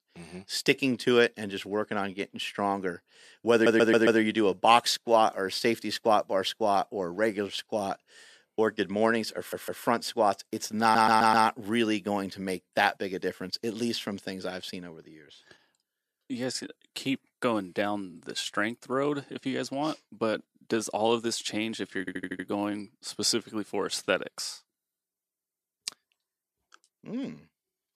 sticking to it and just working on getting stronger whether you do a box squat or a safety squat bar squat or a regular squat or good mornings or front squats, it's not really going to make that big a difference, at least from things I've seen over the years. You guys keep going down the strength road if you guys want, but does all of this change if you're going specifically for aesthetics? Mm.